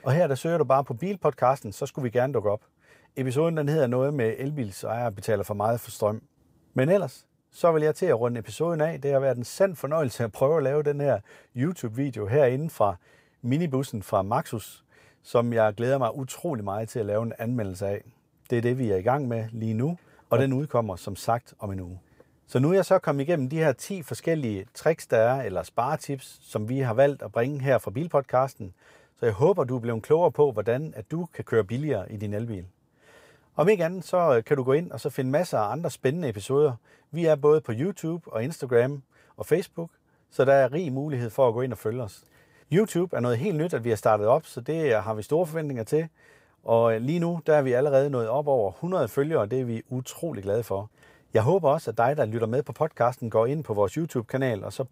Og her der søger du bare på Bilpodcasten, så skulle vi gerne dukke op. Episoden den hedder noget med elbils, så jeg betaler for meget for strøm. Men ellers, så vil jeg til at runde episoden af. Det har været en sand fornøjelse at prøve at lave den her YouTube-video herinde fra minibussen fra Maxus, som jeg glæder mig utrolig meget til at lave en anmeldelse af. Det er det, vi er i gang med lige nu, og den udkommer som sagt om en uge. Så nu er jeg så kommet igennem de her 10 forskellige tricks, der er, eller sparetips, som vi har valgt at bringe her fra Bilpodcasten. Så jeg håber, du er blevet klogere på, hvordan at du kan køre billigere i din elbil. Og ikke andet, så kan du gå ind og så finde masser af andre spændende episoder. Vi er både på YouTube og Instagram og Facebook, så der er rig mulighed for at gå ind og følge os. YouTube er noget helt nyt, at vi har startet op, så det har vi store forventninger til. Og lige nu, der er vi allerede nået op over 100 følgere, og det er vi utrolig glade for. Jeg håber også, at dig, der lytter med på podcasten, går ind på vores YouTube-kanal og så